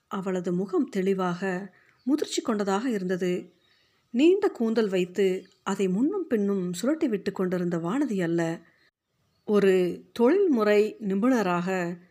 அவளது முகம் தெளிவாக முதிர்ச்சி கொண்டதாக இருந்தது நீண்ட கூந்தல் வைத்து அதை முன்னும் பின்னும் சுரட்டிவிட்டு கொண்டிருந்த வானதி அல்ல ஒரு தொழில்முறை நிபுணராக